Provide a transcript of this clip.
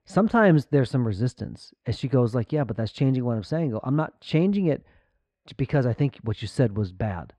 sometimes there's some resistance and she goes like yeah but that's changing what i'm saying i'm not changing it because i think what you said was bad